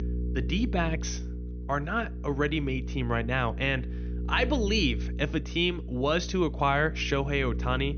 the D backs are not a ready made team right now. And I believe if a team was to acquire Shohei Otani,